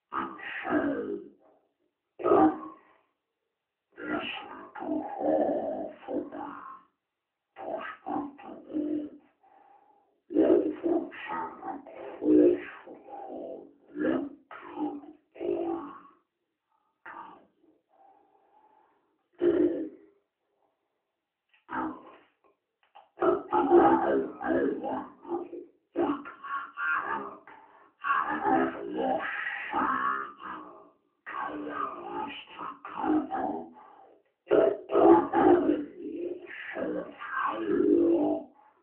And so I'm listening to her from a perspective of, wow. If I'm sitting across from her, what can I do? Um, And and I don't know right now. Like even even as we're saying in doing this together. I'm at a loss, so if you are,